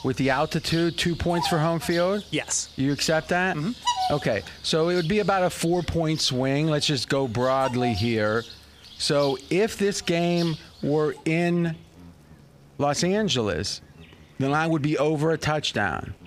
with the altitude, two points for home field. Yes. You accept that? Mm-hmm. Okay. So, it would be about a four point swing. Let's just go broadly here. So, if this game were in Los Angeles, the line would be over a touchdown,